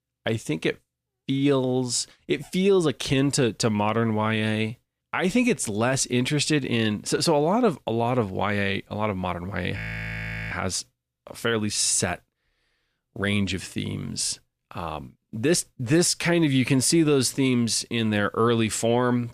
I think it feels. It feels akin to to modern YA. I think it's less interested in. So so a lot of a lot of YA. A lot of modern YA has a fairly set range of themes. Um, this this kind of you can see those themes in their early form.